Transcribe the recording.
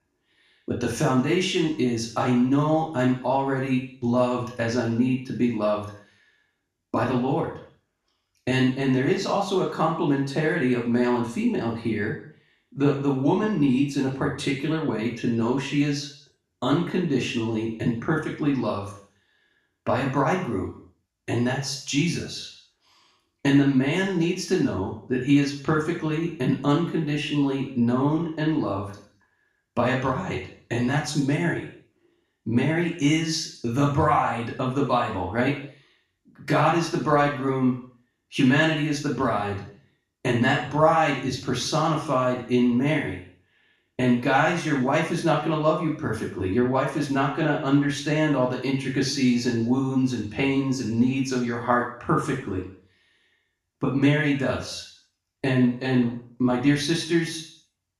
but the foundation is i know i'm already loved as i need to be loved by the lord and and there is also a complementarity of male and female here the, the woman needs, in a particular way, to know she is unconditionally and perfectly loved by a bridegroom, and that's Jesus. And the man needs to know that he is perfectly and unconditionally known and loved by a bride, and that's Mary. Mary is the bride of the Bible, right? God is the bridegroom, humanity is the bride and that bride is personified in Mary and guys your wife is not going to love you perfectly your wife is not going to understand all the intricacies and wounds and pains and needs of your heart perfectly but Mary does and and my dear sisters